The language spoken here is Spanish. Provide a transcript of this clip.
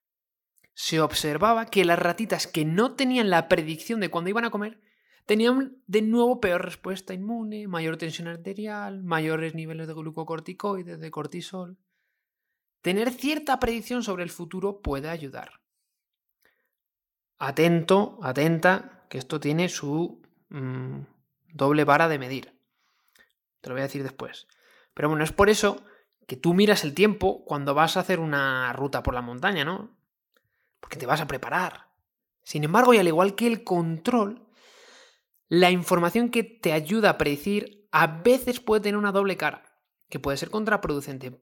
Se observaba que las ratitas que no tenían la predicción de cuándo iban a comer tenían de nuevo peor respuesta inmune, mayor tensión arterial, mayores niveles de glucocorticoides, de cortisol. Tener cierta predicción sobre el futuro puede ayudar. Atento, atenta, que esto tiene su mmm, doble vara de medir. Te lo voy a decir después. Pero bueno, es por eso que tú miras el tiempo cuando vas a hacer una ruta por la montaña, ¿no? Porque te vas a preparar. Sin embargo, y al igual que el control, la información que te ayuda a predecir a veces puede tener una doble cara, que puede ser contraproducente.